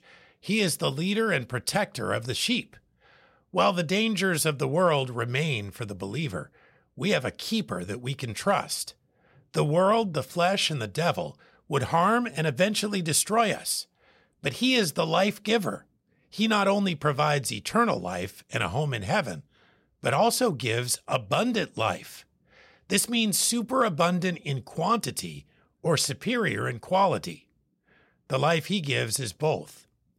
he is the leader and protector of the sheep while the dangers of the world remain for the believer we have a keeper that we can trust the world the flesh and the devil would harm and eventually destroy us. But He is the life giver. He not only provides eternal life and a home in heaven, but also gives abundant life. This means superabundant in quantity or superior in quality. The life He gives is both